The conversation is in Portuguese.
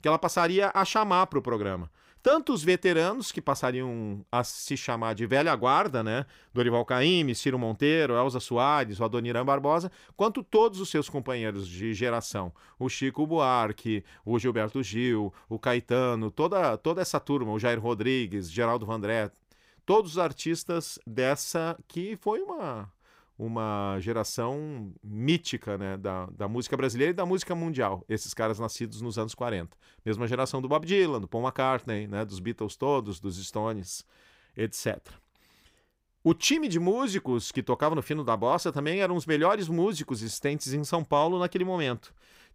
que ela passaria a chamar para o programa. Tantos veteranos que passariam a se chamar de velha guarda, né, Dorival Caymmi, Ciro Monteiro, Elza Soares, Adoniram Barbosa, quanto todos os seus companheiros de geração, o Chico Buarque, o Gilberto Gil, o Caetano, toda, toda essa turma, o Jair Rodrigues, Geraldo Vandré, todos os artistas dessa que foi uma... Uma geração mítica né, da, da música brasileira e da música mundial, esses caras nascidos nos anos 40. Mesma geração do Bob Dylan, do Paul McCartney, né, dos Beatles todos, dos Stones, etc. O time de músicos que tocava no Fino da Bossa também eram os melhores músicos existentes em São Paulo naquele momento.